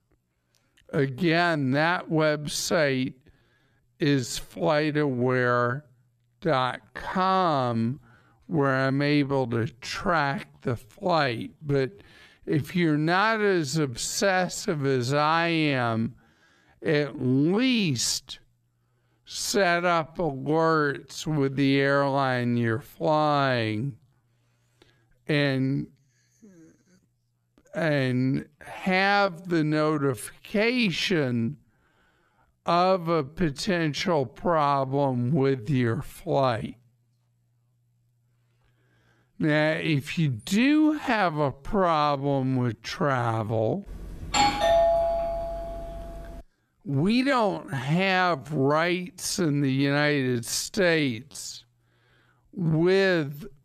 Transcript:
Again, that website is flightaware.com where I'm able to track the flight. But if you're not as obsessive as I am, at least set up alerts with the airline you're flying and, and have the notification. Of a potential problem with your flight. Now, if you do have a problem with travel, we don't have rights in the United States with